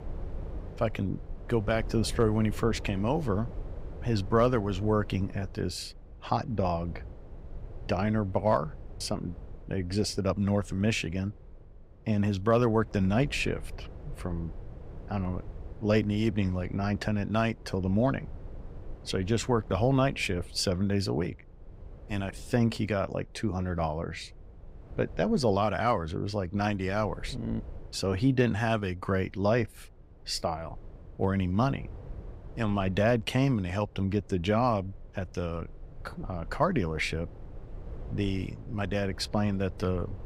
If I can go back to the story when he first came over, his brother was working at this hot dog diner bar, something that existed up north of Michigan. And his brother worked the night shift from, I don't know, late in the evening, like 9, 10 at night till the morning. So he just worked the whole night shift seven days a week. And I think he got like $200. But that was a lot of hours. It was like 90 hours. Mm. So he didn't have a great lifestyle or any money. And when my dad came and he helped him get the job at the uh, car dealership. The My dad explained that the